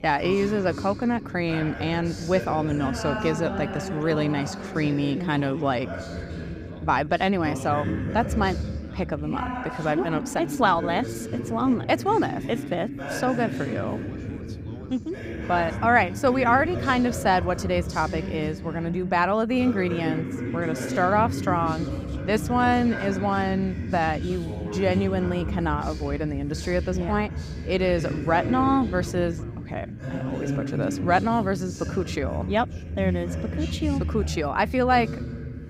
yeah it uses a coconut cream and with almond milk so it gives it like this really nice creamy kind of like vibe but anyway so that's my pick of the month because i've no, been upset it's wellness it's wellness it's wellness it's fifth. so good for you Mm-hmm. But all right, so we already kind of said what today's topic is. We're going to do Battle of the Ingredients. We're going to start off strong. This one is one that you genuinely cannot avoid in the industry at this yeah. point. It is retinol versus okay, I always butcher this. Retinol versus bakuchiol. Yep, there it is. Bakuchiol. Bakuchiol. I feel